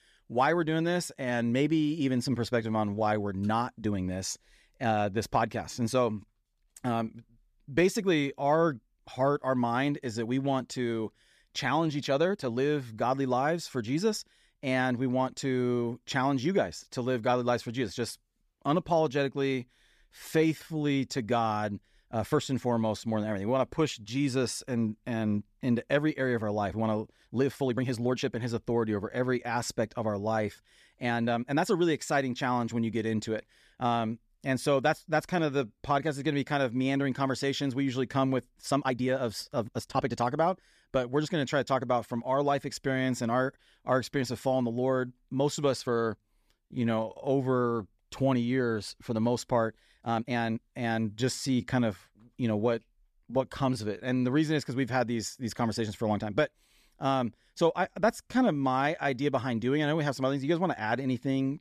why we're doing this and maybe even some perspective on why we're not doing this uh, this podcast and so um, basically our heart our mind is that we want to Challenge each other to live godly lives for Jesus, and we want to challenge you guys to live godly lives for Jesus. Just unapologetically, faithfully to God, uh, first and foremost, more than everything. We want to push Jesus and in, and into every area of our life. We want to live fully, bring His lordship and His authority over every aspect of our life, and um, and that's a really exciting challenge when you get into it. Um, and so that's that's kind of the podcast is going to be kind of meandering conversations. We usually come with some idea of, of a topic to talk about, but we're just going to try to talk about from our life experience and our our experience of falling the Lord. Most of us for, you know, over twenty years for the most part, um, and and just see kind of you know what what comes of it. And the reason is because we've had these these conversations for a long time. But um, so I, that's kind of my idea behind doing. it. I know we have some other things. You guys want to add anything